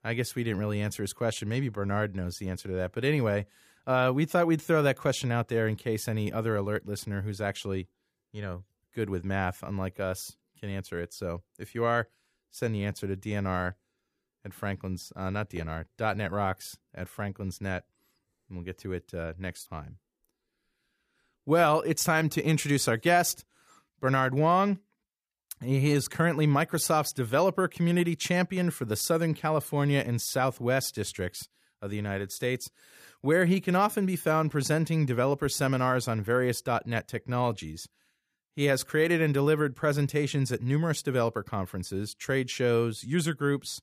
I guess we didn't really answer his question. Maybe Bernard knows the answer to that. But anyway. Uh, we thought we'd throw that question out there in case any other alert listener who's actually, you know, good with math, unlike us, can answer it. So if you are, send the answer to DNR at Franklin's, uh, not DNR, .NET Rocks at Franklin's Net, and we'll get to it uh, next time. Well, it's time to introduce our guest, Bernard Wong. He is currently Microsoft's Developer Community Champion for the Southern California and Southwest Districts of the United States where he can often be found presenting developer seminars on various .net technologies he has created and delivered presentations at numerous developer conferences trade shows user groups